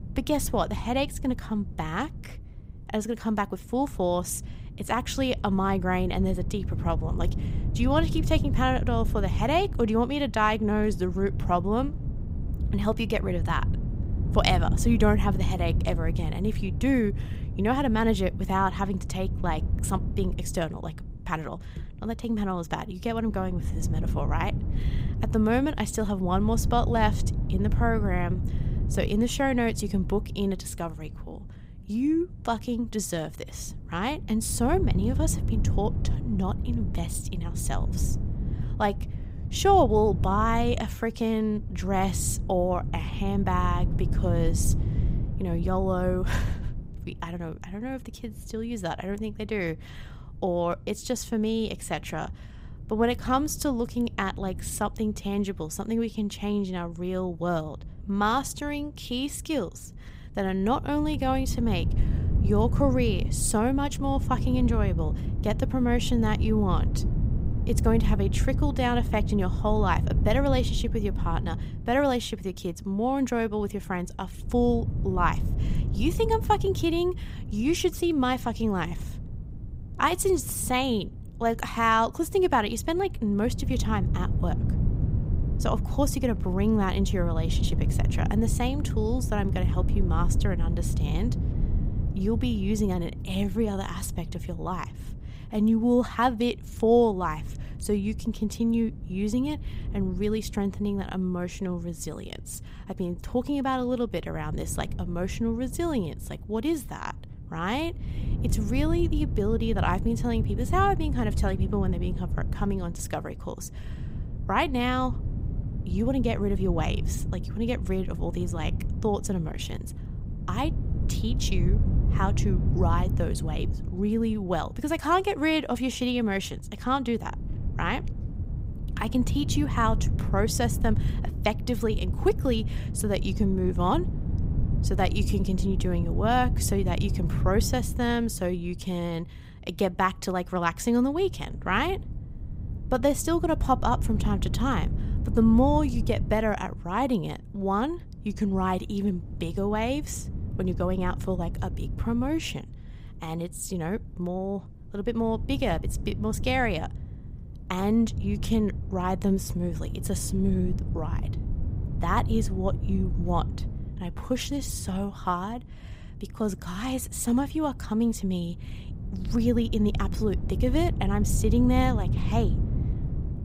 but guess what? the headache's going to come back. and it's going to come back with full force. It's actually a migraine and there's a deeper problem. Like, do you want to keep taking Panadol for the headache or do you want me to diagnose the root problem and help you get rid of that forever so you don't have the headache ever again? And if you do, you know how to manage it without having to take like something external like a Panadol. Not that taking Panadol is bad. You get what I'm going with this metaphor, right? At the moment, I still have one more spot left in the program. So, in the show notes, you can book in a discovery call. You fucking deserve this, right? And so many of us have been taught to not invest in ourselves. Like, sure, we'll buy a freaking dress or a handbag because you know, YOLO. we, I don't know. I don't know if the kids still use that. I don't think they do. Or it's just for me, etc. But when it comes to looking at like something tangible, something we can change in our real world, mastering key skills. That are not only going to make your career so much more fucking enjoyable, get the promotion that you want, it's going to have a trickle down effect in your whole life a better relationship with your partner, better relationship with your kids, more enjoyable with your friends, a full life. You think I'm fucking kidding? You should see my fucking life. I, it's insane. Like how, because think about it, you spend like most of your time at work so of course you're going to bring that into your relationship, etc. and the same tools that i'm going to help you master and understand, you'll be using that in every other aspect of your life. and you will have it for life so you can continue using it and really strengthening that emotional resilience. i've been talking about a little bit around this, like emotional resilience, like what is that? right? it's really the ability that i've been telling people. it's how i've been kind of telling people when they've been coming on discovery calls. right now, you want to get rid of your waves? Like you want to get rid of all these like thoughts and emotions. I teach you how to ride those waves really well. Because I can't get rid of your shitty emotions. I can't do that, right? I can teach you how to process them effectively and quickly so that you can move on. So that you can continue doing your work, so that you can process them so you can get back to like relaxing on the weekend, right? But they're still gonna pop up from time to time. But the more you get better at riding it, one, you can ride even bigger waves when you're going out for like a big promotion and it's, you know, more, a little bit more bigger, it's a bit more scarier. And you can ride them smoothly. It's a smooth ride. That is what you want. And I push this so hard because, guys, some of you are coming to me really in the absolute thick of it. And I'm sitting there like, hey,